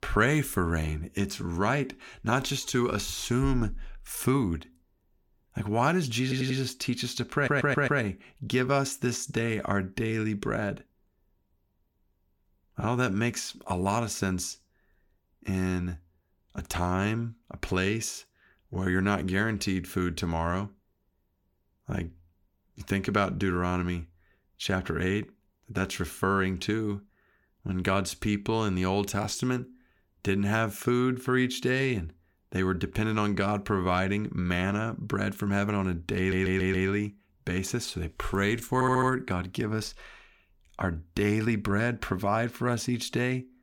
pray for rain. It's right not just to assume food. Like, why does Jesus teach us to pray? Give us this day our daily bread. Well, that makes a lot of sense in a time, a place where you're not guaranteed food tomorrow. Like, you think about Deuteronomy chapter 8. That's referring to when God's people in the Old Testament didn't have food for each day and they were dependent on God providing manna, bread from heaven on a daily basis. So they prayed for it God, give us our daily bread, provide for us each day.